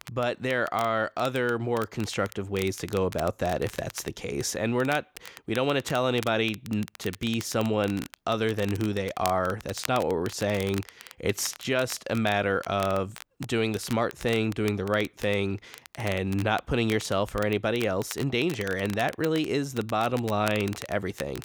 But there are other more constructive ways to go about that if that's the case. And we're not, we don't want to tell anybody to be someone other than who they are. That's not what we're saying. It's just a matter of doing the smart thing, doing the right thing, and not putting yourself or anybody else in danger. And that really is the bottom line to everything.